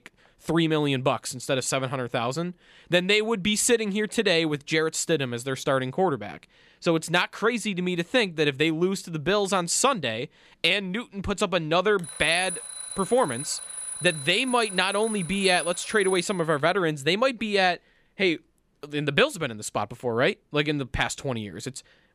3 million bucks instead of 700,000. Then they would be sitting here today with Jarrett Stidham as their starting quarterback. So it's not crazy to me to think that if they lose to the Bills on Sunday and Newton puts up another bad performance, that they might not only be at let's trade away some of our veterans, they might be at hey, and the Bills have been in the spot before, right? Like in the past 20 years. it's